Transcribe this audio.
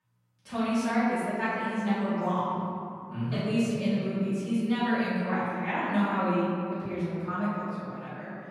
Tony Stark is the fact that he's never wrong. Mm-hmm. At least in the movies, he's never incorrect. Like I don't know how he appears in the comic books or whatever.